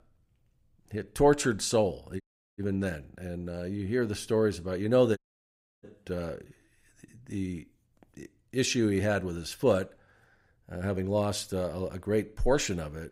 uh, it tortured soul even then. And uh, you hear the stories about you know that uh, the, the issue he had with his foot. Having lost a great portion of it